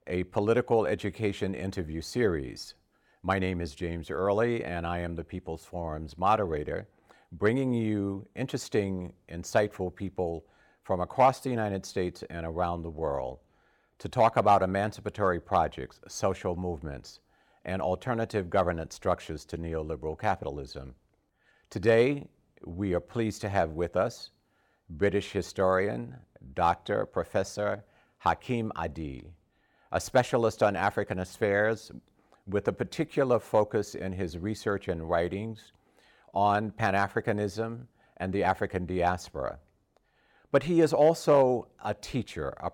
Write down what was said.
A political education interview series. My name is James Early, and I am the People's Forum's moderator, bringing you interesting, insightful people from across the United States and around the world to talk about emancipatory projects, social movements, and alternative governance structures to neoliberal capitalism. Today, we are pleased to have with us British historian Dr. Professor Hakim Adi, a specialist on African affairs with a particular focus in his research and writings on Pan Africanism and the African diaspora. But he is also a teacher, a